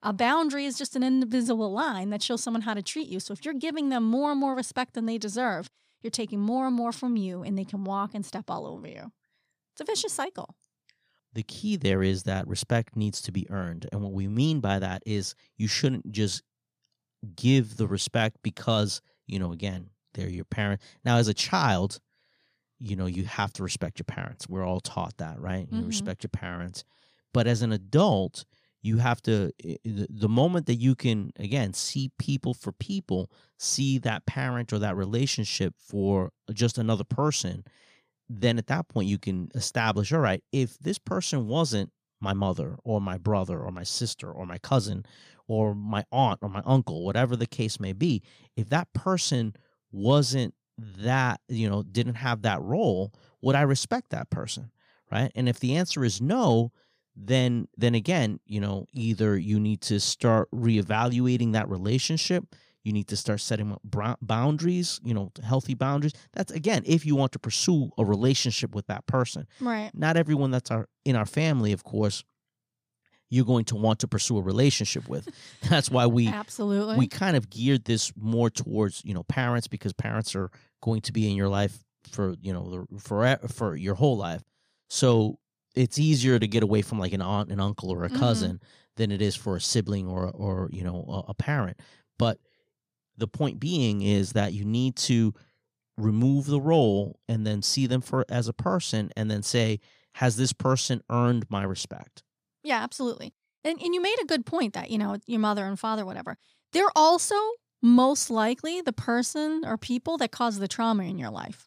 a boundary is just an invisible line that shows someone how to treat you. So if you're giving them more and more respect than they deserve, you're taking more and more from you, and they can walk and step all over you. It's a vicious cycle. The key there is that respect needs to be earned. And what we mean by that is you shouldn't just give the respect because, you know, again, they're your parent. Now, as a child, you know, you have to respect your parents. We're all taught that, right? You mm-hmm. respect your parents. But as an adult, you have to, the moment that you can, again, see people for people, see that parent or that relationship for just another person, then at that point you can establish all right, if this person wasn't my mother or my brother or my sister or my cousin or my aunt or my uncle, whatever the case may be, if that person wasn't that you know didn't have that role, would I respect that person right? And if the answer is no, then then again, you know, either you need to start reevaluating that relationship, you need to start setting up boundaries, you know, healthy boundaries. That's again, if you want to pursue a relationship with that person, right Not everyone that's our in our family, of course, you're going to want to pursue a relationship with. That's why we absolutely we kind of geared this more towards you know parents because parents are going to be in your life for you know for for your whole life. So it's easier to get away from like an aunt an uncle or a cousin mm-hmm. than it is for a sibling or or you know a, a parent. But the point being is that you need to remove the role and then see them for as a person and then say, has this person earned my respect? Yeah, absolutely. And, and you made a good point that, you know, your mother and father, whatever, they're also most likely the person or people that caused the trauma in your life.